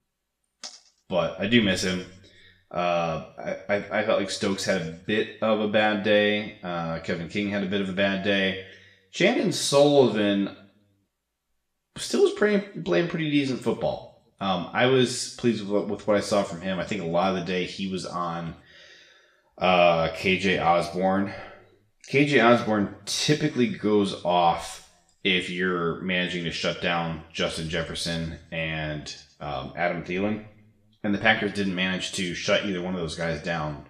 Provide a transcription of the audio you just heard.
but I do miss him. Uh, I, I, I felt like Stokes had a bit of a bad day. Uh, Kevin King had a bit of a bad day. Shannon Sullivan still was pretty, playing pretty decent football. Um, I was pleased with, with what I saw from him. I think a lot of the day he was on uh, KJ Osborne. KJ Osborne typically goes off if you're managing to shut down Justin Jefferson and um, Adam Thielen, and the Packers didn't manage to shut either one of those guys down